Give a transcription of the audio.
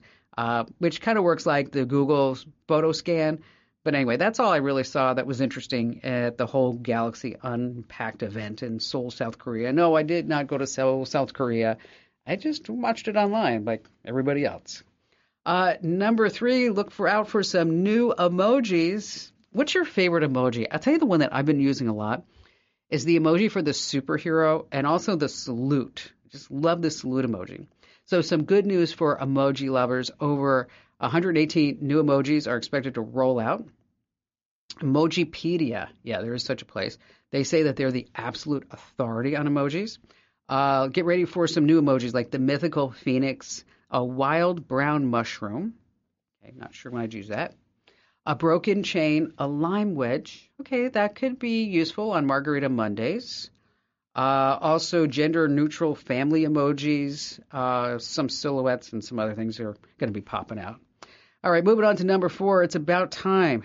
which kind of works like the Google Photo Scan. But anyway, that's all I really saw that was interesting at the whole Galaxy Unpacked event in Seoul, South Korea. No, I did not go to Seoul, South Korea. I just watched it online like everybody else. Uh, number three, look for out for some new emojis. What's your favorite emoji? I'll tell you the one that I've been using a lot is the emoji for the superhero and also the salute. Just love the salute emoji. So, some good news for emoji lovers over. 118 new emojis are expected to roll out. Emojipedia, yeah, there is such a place. They say that they're the absolute authority on emojis. Uh, get ready for some new emojis like the mythical phoenix, a wild brown mushroom. Okay, not sure when I'd use that. A broken chain, a lime wedge. Okay, that could be useful on Margarita Mondays. Uh, also, gender-neutral family emojis, uh, some silhouettes, and some other things are going to be popping out. All right, moving on to number 4. It's about time.